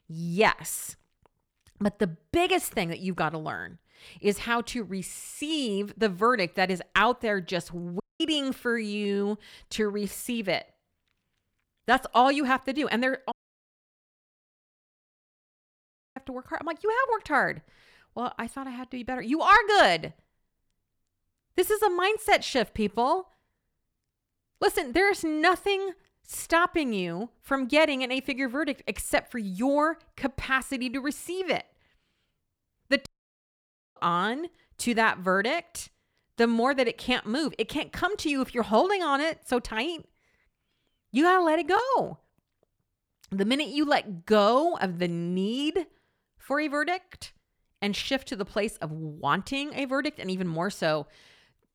yes but the biggest thing that you've got to learn is how to receive the verdict that is out there just waiting for you to receive it that's all you have to do and they're always i have to work hard i'm like you have worked hard well i thought i had to be better you are good this is a mindset shift people listen there is nothing stopping you from getting an a figure verdict except for your capacity to receive it the tighter on to that verdict, the more that it can't move. It can't come to you if you're holding on it so tight. You gotta let it go. The minute you let go of the need for a verdict and shift to the place of wanting a verdict, and even more so,